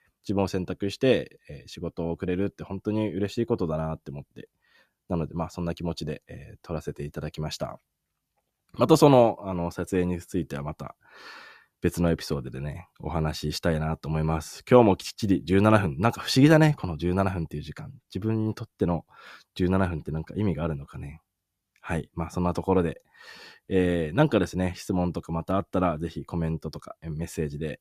分を選択して、えー、仕事をくれるって本当に嬉しいことだなって思って、なので、まあ、そんな気持ちで、えー、撮らせていただきました。またその、あの、撮影についてはまた、別のエピソードでね、お話ししたいなと思います。今日もきっちり17分。なんか不思議だね。この17分っていう時間。自分にとっての17分ってなんか意味があるのかね。はい。まあそんなところで、えー、なんかですね、質問とかまたあったら、ぜひコメントとかメッセージで